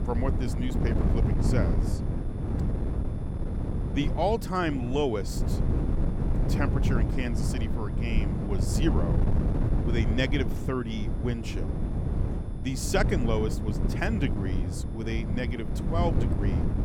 from what this newspaper clipping says. The all time lowest temperature in Kansas City for a game was zero with a negative 30 wind chill. The second lowest was 10 degrees with a negative 12 degree